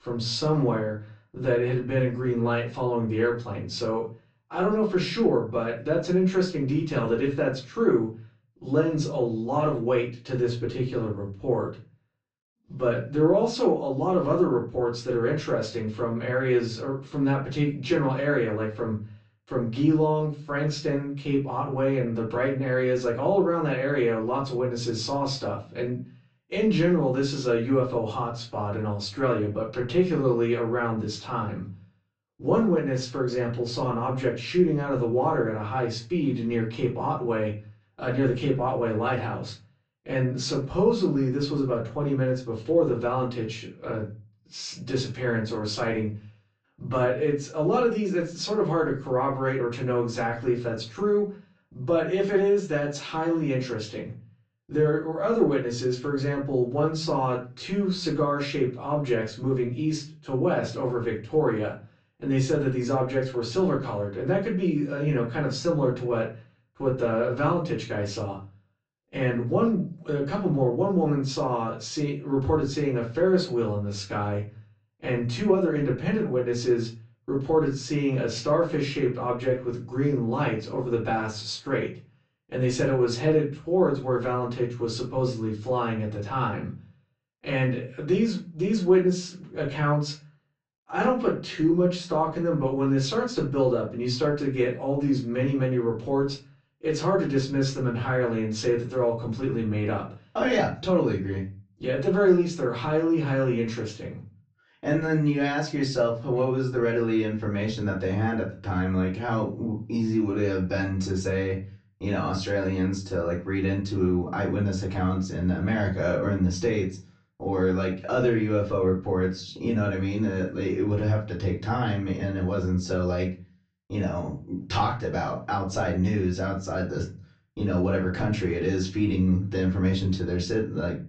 from somewhere that it had been a green light following the airplane. So I don't know for sure, but that's an interesting detail that if that's true, lends a lot of weight to this particular report but there're also a lot of other reports that are interesting from areas or from that particular general area like from from Geelong Frankston Cape Otway and the Brighton areas like all around that area lots of witnesses saw stuff and in general this is a ufo hotspot in australia but particularly around this time one witness for example saw an object shooting out of the water at a high speed near cape otway uh, near the Cape Otway Lighthouse. And supposedly, this was about 20 minutes before the Valentich uh, s- disappearance or sighting. But it's a lot of these, it's sort of hard to corroborate or to know exactly if that's true. But if it is, that's highly interesting. There were other witnesses, for example, one saw two cigar shaped objects moving east to west over Victoria. And they said that these objects were silver colored. And that could be, uh, you know, kind of similar to what. What the Valentich guy saw and one, a couple more, one woman saw, see, reported seeing a Ferris wheel in the sky and two other independent witnesses reported seeing a starfish shaped object with green lights over the Bass Strait. And they said it was headed towards where Valentich was supposedly flying at the time. And these, these witness accounts, I don't put too much stock in them, but when this starts to build up and you start to get all these many, many reports, it's hard to dismiss them entirely and say that they're all completely made up. Oh, yeah, totally agree. Yeah, at the very least, they're highly, highly interesting. And then you ask yourself, what was the readily information that they had at the time? Like, how easy would it have been to say, you know, Australians to like read into eyewitness accounts in America or in the States or like other UFO reports? You know what I mean? It, it would have to take time and it wasn't so like. You know, talked about outside news outside this you know, whatever country it is, feeding the information to their city. Like,